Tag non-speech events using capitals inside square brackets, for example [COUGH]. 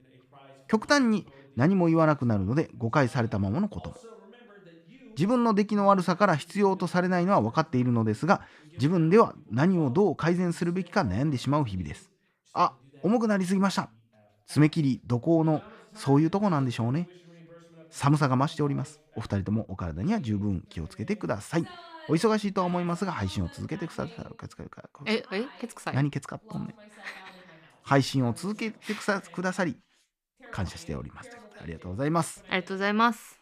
。極端に何も言わなくなるので誤解されたままのことも。自分の出来の悪さから必要とされないのは分かっているのですが自分では何をどう改善するべきか悩んでしまう日々です。あ重くなりすぎました。爪切りどこのそういうとこなんでしょうね。寒さが増しております。お二人ともお体には十分気をつけてください。お忙しいとは思いますが配信を続けてくださる気をつえ,えケツい何気ツかっとんね [LAUGHS] 配信を続けてく,くださり感謝しております。ということでありがとうございます。という